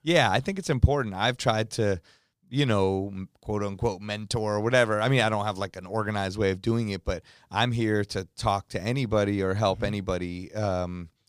Yeah. I think it's important. I've tried to, you know, quote unquote mentor or whatever. I mean, I don't have like an organized way of doing it, but I'm here to talk to anybody or help mm-hmm. anybody, um,